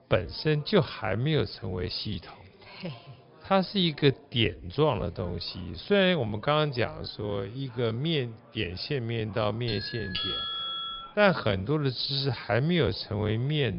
本身就还没有成为系统。对，它是一个点状的东西。虽然我们刚刚讲说一个面点线面到面线点，但很多的知识还没有成为面